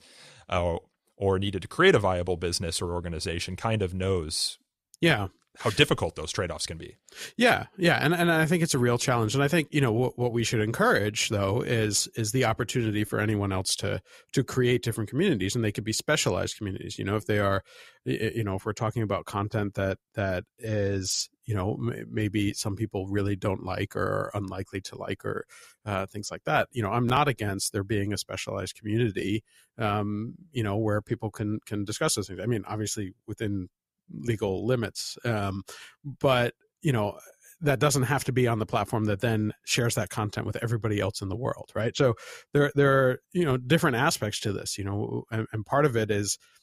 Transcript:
uh, or needed to create a viable business or organization kind of knows yeah how difficult those trade-offs can be yeah yeah and and i think it's a real challenge and i think you know what, what we should encourage though is is the opportunity for anyone else to to create different communities and they could be specialized communities you know if they are you know if we're talking about content that that is you know m- maybe some people really don't like or are unlikely to like or uh, things like that you know i'm not against there being a specialized community um, you know where people can can discuss those things i mean obviously within Legal limits um but you know that doesn't have to be on the platform that then shares that content with everybody else in the world right so there there are you know different aspects to this you know and, and part of it is